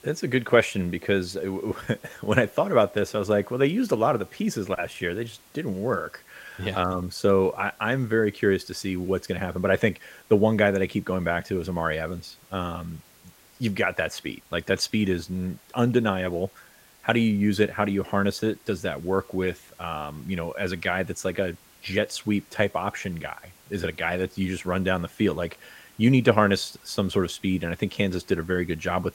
that's a good question because when I thought about this, I was like, well, they used a lot of the pieces last year. They just didn't work. Yeah. Um, so I, I'm very curious to see what's going to happen. But I think the one guy that I keep going back to is Amari Evans. Um, you've got that speed. Like that speed is undeniable. How do you use it? How do you harness it? Does that work with um, you know as a guy that's like a jet sweep type option guy is it a guy that you just run down the field like you need to harness some sort of speed and i think kansas did a very good job